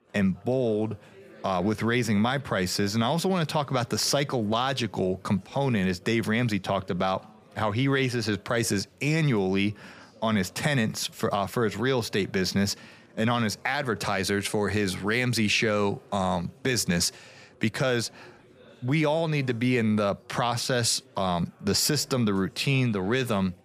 and bold uh, with raising my prices, and I also want to talk about the psychological component. As Dave Ramsey talked about, how he raises his prices annually on his tenants for uh, for his real estate business, and on his advertisers for his Ramsey Show um, business, because we all need to be in the process, um, the system, the routine, the rhythm